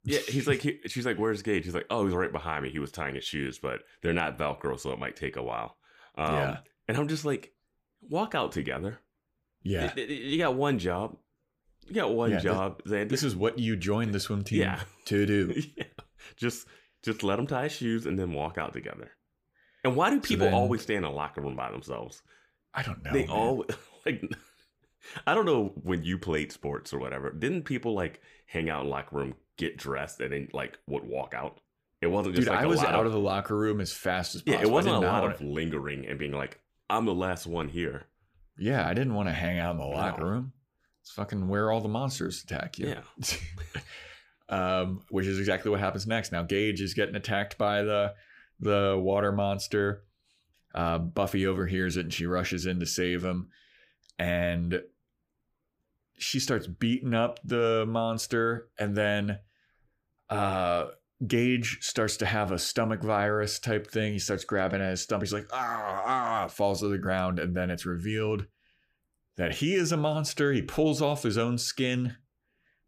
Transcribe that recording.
Yeah, he's like, She's like, Where's Gage? He's like, Oh, he's right behind me. He was tying his shoes, but they're not Velcro, so it might take a while. Um, Yeah. And I'm just like, Walk out together yeah you got one job you got one yeah, job this, this is what you joined the swim team yeah. to do yeah. just just let them tie shoes and then walk out together and why do so people then, always stay in a locker room by themselves i don't know they man. all like i don't know when you played sports or whatever didn't people like hang out in the locker room get dressed and then like would walk out it wasn't dude, just dude, like i was a lot out of, of the locker room as fast as yeah, possible it wasn't a lot of it. lingering and being like i'm the last one here yeah, I didn't want to hang out in the no. locker room. It's fucking where all the monsters attack you. Yeah, um, which is exactly what happens next. Now, Gage is getting attacked by the the mm-hmm. water monster. Uh, Buffy overhears it and she rushes in to save him, and she starts beating up the monster. And then, yeah. uh. Gage starts to have a stomach virus type thing. He starts grabbing at his stomach. He's like, ah, ah, falls to the ground. And then it's revealed that he is a monster. He pulls off his own skin